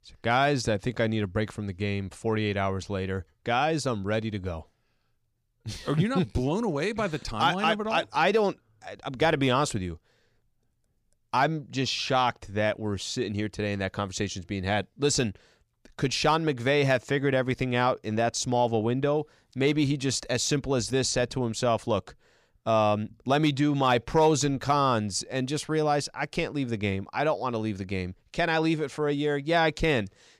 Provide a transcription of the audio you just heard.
Guys, I think I need a break from the game 48 hours later. Guys, I'm ready to go. Are you not blown away by the timeline of it all? I I don't, I've got to be honest with you. I'm just shocked that we're sitting here today and that conversation is being had. Listen. Could Sean McVay have figured everything out in that small of a window? Maybe he just, as simple as this, said to himself, "Look, um, let me do my pros and cons, and just realize I can't leave the game. I don't want to leave the game. Can I leave it for a year? Yeah, I can.